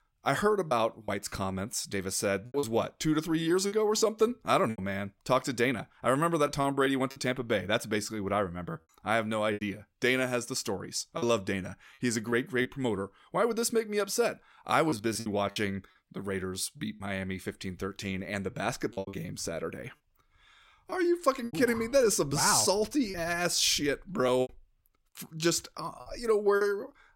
I heard about White's comments. Davis said that was what two to three years ago or something. I don't know, man. Talk to Dana. I remember that Tom Brady went to Tampa Bay. That's basically what I remember. I have no idea. Dana has the stories. I love Dana. He's a great, great promoter. Why would this make me upset? I was busy watching the Raiders beat Miami fifteen thirteen and the basketball game Saturday. Are you fucking Ooh. kidding me? That is some wow. salty ass shit, bro. For just uh, you know,